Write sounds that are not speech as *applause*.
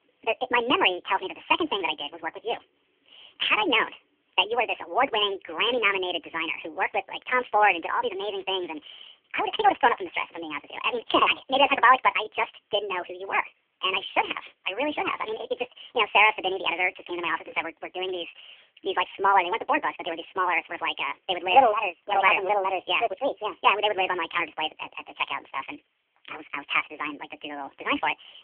The, it, my memory tells me that the second thing that i did was work with you had i known that you were this award-winning grammy-nominated designer who worked with like tom ford and did all these amazing things and i, would, I think i would have thrown up from the stress if i'm being honest with you i mean *laughs* I, maybe that's hyperbolic but i just didn't know who you were and i should have i really should have i mean it, it just you know sarah fabini the editor just came to my office and said we're, we're doing these these like smaller they weren't the board books but they were these smaller sort of like uh, they would live little letters little, yeah, they letters. Called them little letters yeah it was we, sweet yeah yeah they would live on like counter displays at, at, at the checkout and stuff and i was i was tasked to design like the, do the little design for it